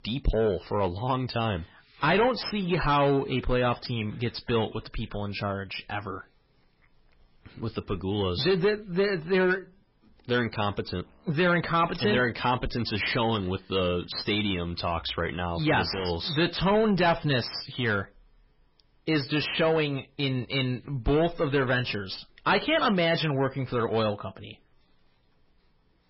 deep hole for a long time. I don't see how a playoff team gets built with the people in charge ever. With the Pagulas, they, they, they're, they're incompetent. They're incompetent. And their incompetence is showing with the stadium talks right now. For yes, the, bills. the tone deafness here is just showing in in both of their ventures. I can't imagine working for their oil company.